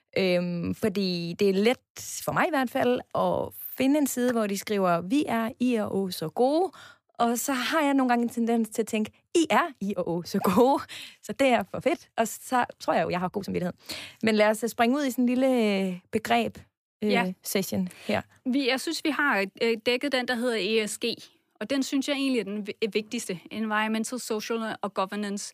fordi det er let for mig i hvert fald at finde en side, hvor de skriver, vi er i og o så gode. Og så har jeg nogle gange en tendens til at tænke, I er I og O så gode, så det er for fedt. Og så tror jeg jo, jeg har god samvittighed. Men lad os springe ud i sådan en lille begreb-session ja. her. Vi, jeg synes, vi har dækket den, der hedder ESG, og den synes jeg egentlig er den vigtigste, Environmental, Social og Governance,